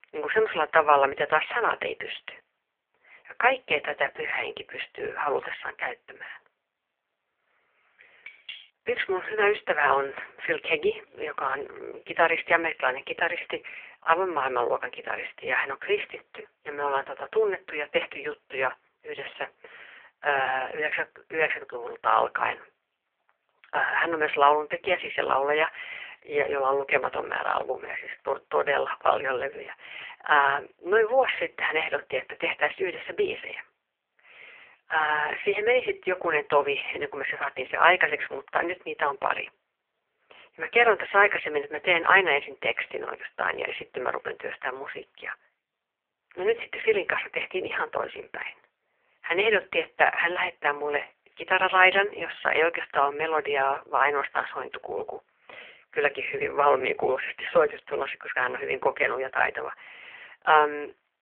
niin kuin semmoisella tavalla, mitä taas sanat ei pysty. Ja kaikkea tätä pyhä henki pystyy halutessaan käyttämään. Yksi mun hyvä ystävä on Phil Keggi, joka on kitaristi, amerikkalainen kitaristi, aivan maailmanluokan kitaristi. Ja hän on kristitty ja me ollaan tunnettuja tunnettu ja tehty juttuja yhdessä 90-luvulta alkaen. Hän on myös lauluntekijä, siis ja lauleja, ja jolla on lukematon määrä albumeja, siis todella paljon levyjä. Noin vuosi sitten hän ehdotti, että tehtäisiin yhdessä biisejä. Siihen meni sitten jokunen tovi ennen kuin me saatiin se aikaiseksi, mutta nyt niitä on pari. Ja mä kerron tässä aikaisemmin, että mä teen aina ensin tekstin oikeastaan ja sitten mä rupen työstämään musiikkia. No nyt sitten Filin kanssa tehtiin ihan toisinpäin. Hän ehdotti, että hän lähettää mulle kitararaidan, jossa ei oikeastaan ole melodiaa, vaan ainoastaan sointukulku. Kylläkin hyvin valmiin kuuloisesti soitettuna, koska hän on hyvin kokenut ja taitava.